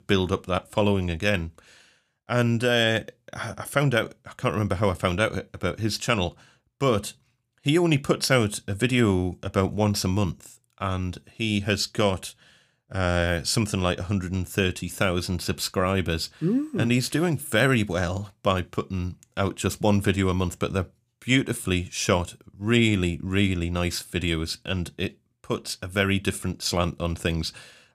build up that following again and uh i found out i can't remember how i found out about his channel but he only puts out a video about once a month and he has got uh, something like 130,000 subscribers. Ooh. And he's doing very well by putting out just one video a month, but they're beautifully shot, really, really nice videos. And it puts a very different slant on things.